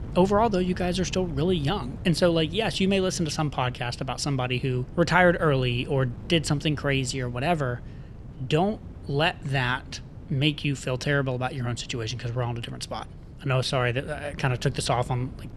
Overall, though, you guys are still really young. And so, like, yes, you may listen to some podcast about somebody who retired early or did something crazy or whatever. Don't let that make you feel terrible about your own situation because we're all in a different spot. I know sorry that I kind of took this off on like